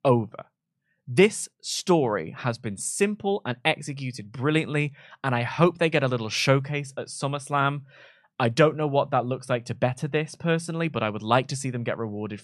over. This story has been simple and executed brilliantly, and I hope they get a little showcase at SummerSlam. I don't know what that looks like to better this personally, but I would like to see them get rewarded